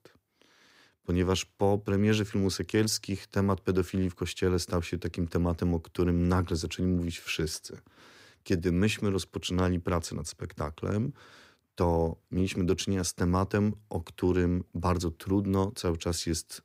ponieważ po premierze filmu Sekielskich temat pedofilii w kościele stał się takim tematem o którym nagle zaczęli mówić wszyscy, kiedy myśmy rozpoczynali pracę nad spektaklem to mieliśmy do czynienia z tematem, o którym bardzo trudno cały czas jest